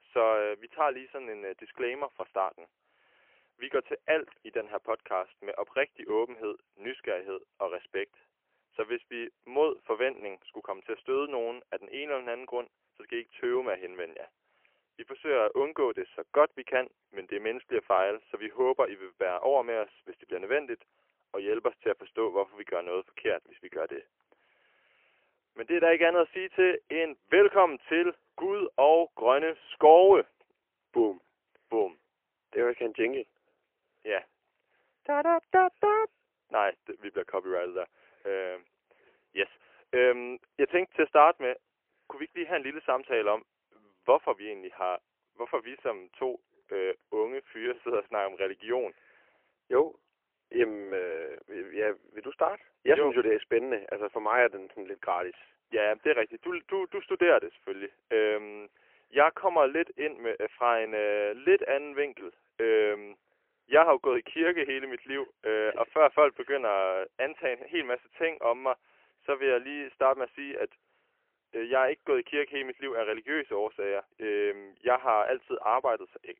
så øh, vi tager lige sådan en øh, disclaimer fra starten. Vi går til alt i den her podcast med oprigtig åbenhed, nysgerrighed og respekt. Så hvis vi mod forventning skulle komme til at støde nogen af den ene eller den anden grund, så skal I ikke tøve med at henvende jer. Vi forsøger at undgå det så godt vi kan, men det er at fejl, så vi håber, I vil bære over med os, hvis det bliver nødvendigt, og hjælpe os til at forstå, hvorfor vi gør noget forkert, hvis vi gør det. Men det er der ikke andet at sige til end velkommen til Gud og Grønne Skove. Boom. Boom. Det er ikke en jingle. Ja. Da, da, da, da. Nej, det, vi bliver copyrightet der. Yes. Um, jeg tænkte til at starte med kunne vi ikke lige have en lille samtale om hvorfor vi egentlig har hvorfor vi som to uh, unge fyre sidder og snakker om religion? Jo. Jamen, øh, ja, vil du starte? Jeg jo. synes jo det er spændende, altså for mig er den sådan lidt gratis. Ja, det er rigtigt. Du du, du studerer det selvfølgelig. Um, jeg kommer lidt ind med, fra en uh, lidt anden vinkel. Um, jeg har jo gået i kirke hele mit liv, øh, og før folk begynder at antage en hel masse ting om mig, så vil jeg lige starte med at sige, at øh, jeg er ikke gået i kirke hele mit liv af religiøse årsager. Øh, jeg har altid arbejdet, ikke,